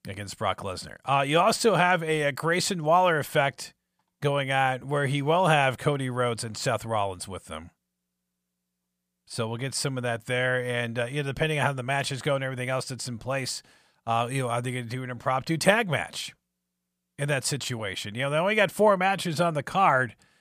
against Brock Lesnar. Uh, you also have a, a Grayson Waller effect going on, where he will have Cody Rhodes and Seth Rollins with them. So we'll get some of that there, and uh, you know, depending on how the matches go and everything else that's in place, uh, you know, are they going to do an impromptu tag match in that situation? You know, they only got four matches on the card;